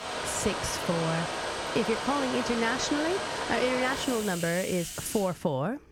If you're calling internationally, our international number is 44.